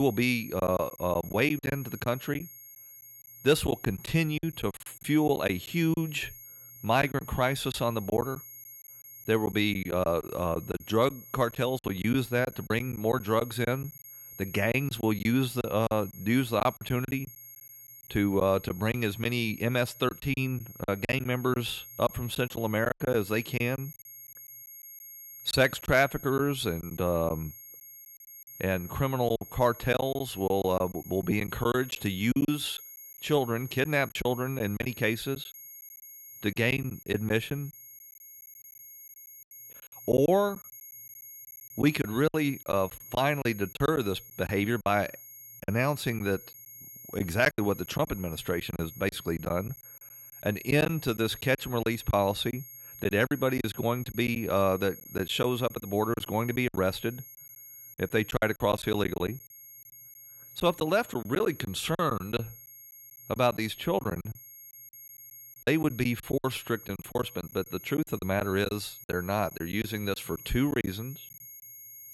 will be uh, uh, waved into the country. This will continue to fuel a huge migrant crisis on the border. There will be uh, uh, the drug cartels will use that to bring more drugs in. The gangs will use the uh, use the opportunity to uh, to bring as many MS-13 uh, gang members up from Central America as they can. Sex traffickers and um, and criminal cartels will uh, will be encouraged to use children, kidnap children in many cases to gain admission, or. We could really uh, finally deter this behavior by announcing that exactly what the Trump administration has basically done—an end to this catch and release policy—that everybody is going to be uh, that that shows up at the border is going to be arrested if they try to cross illegally. So, if the left were really concerned about these children, they would be for strict enforcement. But the truth of the matter is, they're not. They're using this for two reasons.